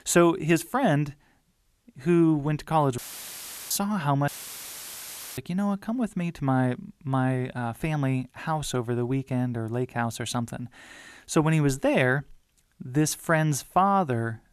so his friend who went to college saw how much like, you know, what? Come with me to my my uh, family house over the weekend, or lake house, or something. So when he was there, this friend's father